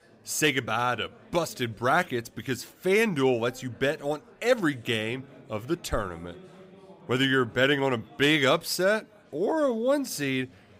Say goodbye to busted brackets because FanDuel lets you bet on every game of the tournament. Whether you're betting on a big upset or a one seed,